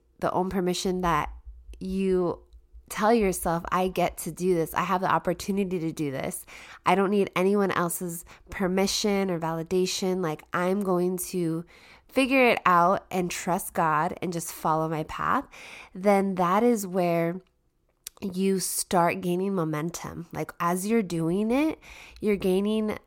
the own permission that you tell yourself, I get to do this, I have the opportunity to do this, I don't need anyone else's permission or validation, like I'm going to figure it out and trust God and just follow my path, then that is where. You start gaining momentum, like as you're doing it, you're gaining